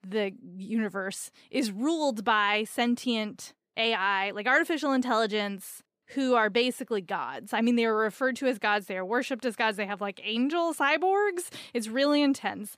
the universe is ruled by sentient AI, like artificial intelligence who are basically gods. I mean, they are referred to as gods. They are worshipped as gods. They have like angel cyborgs. It's really intense.